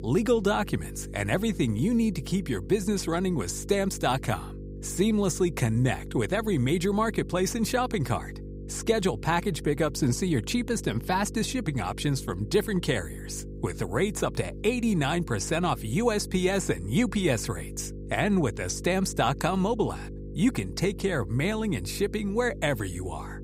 legal documents, and everything you need to keep your business running with Stamps.com. Seamlessly connect with every major marketplace and shopping cart. Schedule package pickups and see your cheapest and fastest shipping options from different carriers. With rates up to 89% off USPS and UPS rates. And with the Stamps.com mobile app, you can take care of mailing and shipping wherever you are.